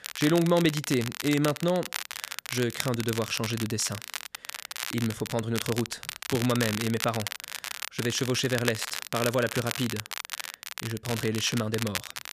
J'ai longuement médité, et maintenant, je crains de devoir changer de dessein. Il me faut prendre une autre route, pour moi-même et mes parents. Je vais chevaucher vers l'est, par la voie la plus rapide, et je prendrai les chemins des morts.